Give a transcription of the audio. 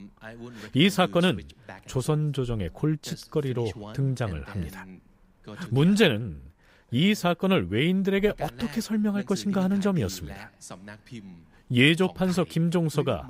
이 사건은 조선 조정의 골칫거리로 등장을 합니다. 문제는 이 사건을 외인들에게 어떻게 설명할 것인가 하는 점이었습니다. 예조판서 김종서가